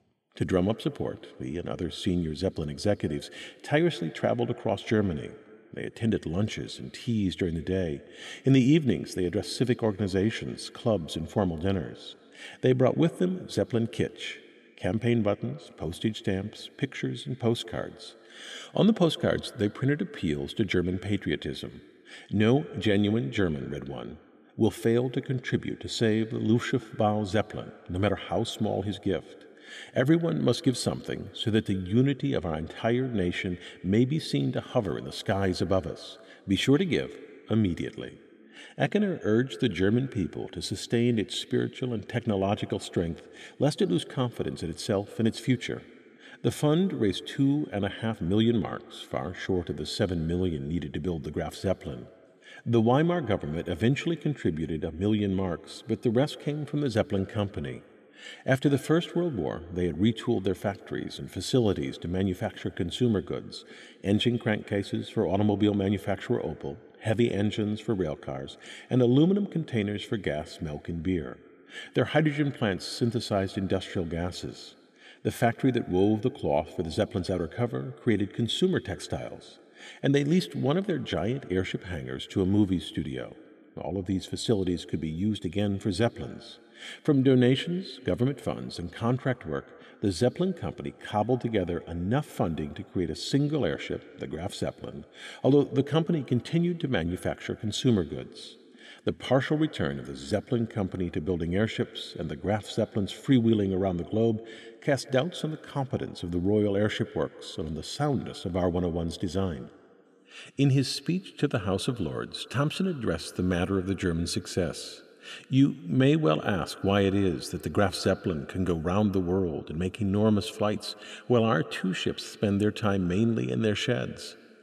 To drum up support, he and other senior Zeppelin executives tirelessly travelled across Germany. They attended lunches and teas during the day. In the evenings they addressed civic organizations, clubs, and formal dinners. They brought with them Zeppelin Kitsch, campaign buttons, postage stamps, pictures, and postcards. On the postcards they printed appeals to German patriotism, no genuine german red one will fail to contribute to save the luft zeppelin no matter how small his gift everyone must give something so that the unity of our entire nation may be seen to hover in the skies above us be sure to give immediately. eckener urged the german people to sustain its spiritual and technological strength lest it lose confidence in itself and its future. The fund raised 2.5 million marks, far short of the 7 million needed to build the Graf Zeppelin. The Weimar government eventually contributed a million marks, but the rest came from the Zeppelin company. After the First World War, they had retooled their factories and facilities to manufacture consumer goods, engine crankcases for automobile manufacturer Opel, heavy engines for rail cars, and aluminum containers for gas, milk, and beer. Their hydrogen plants synthesized industrial gases. The factory that wove the cloth for the Zeppelin's outer cover created consumer textiles, and they leased one of their giant airship hangars to a movie studio. All of these facilities could be used again for Zeppelins. From donations, government funds, and contract work, the Zeppelin company cobbled together enough funding to create a single airship, the Graf Zeppelin, although the company continued to manufacture consumer goods. The partial return of the Zeppelin Company to building airships and the Graf Zeppelin's freewheeling around the globe cast doubts on the competence of the Royal Airship Works and on the soundness of R 101's design. In his speech to the House of Lords, Thompson addressed the matter of the German success. You may well ask why it is that the Graf Zeppelin can go round the world and make enormous flights while our two ships spend their time mainly in their sheds.